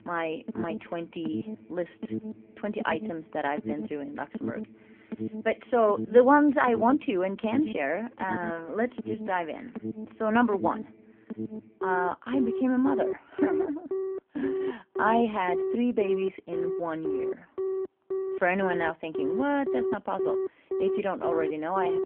my my twenty list, twenty items that I've been through in Luxembourg. But so the ones I want to and can share. Uh, let's just dive in. So number one, uh, I became a mother. i had three babies in one year for anyone now thinking what that's not possible if you don't already know i